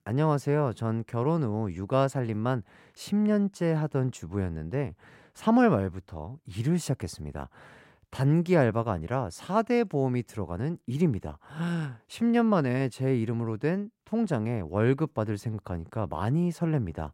안녕하세요. 전 결혼 후 육아 살림만 10년째 하던 주부였는데, 3월 말부터 일을 시작했습니다. 단기 알바가 아니라 4대 보험이 들어가는 일입니다. 10년 만에 제 이름으로 된 통장에 월급 받을 생각하니까 많이 설렙니다.